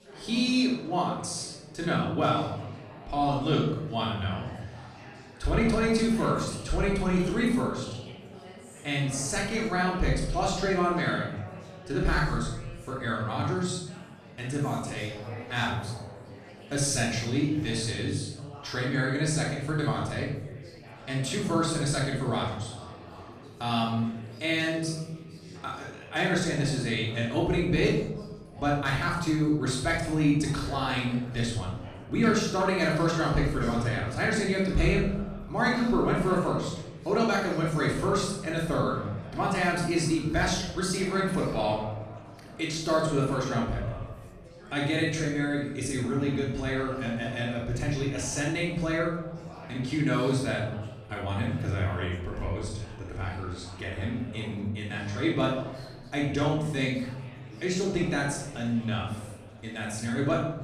He wants to know, well, Paul and Luke want to know 2022 first, 2023 first, and second round picks plus Trayvon merrig to the Packers for Aaron Rodgers and Devontae Adams. Essentially, this is Trey Marig in a second for Devontae. And two firsts and a second for Rodgers. Um, and I, I understand this is a an opening bid, but I have to respectfully decline this one. We are starting at a first round pick for Devontae Adams. I understand you have to pay him. Amari Cooper went for a first. Odell Beckham went for a first and a third. Devontae Adams is the best receiver in football. It starts with a first round pick. I get it. Trey Merrick is a really good player and a, a potentially ascending player, and Q knows that. I want him because I already proposed that the Packers get him in in that trade, but I don't think I just don't think that's enough in that scenario. But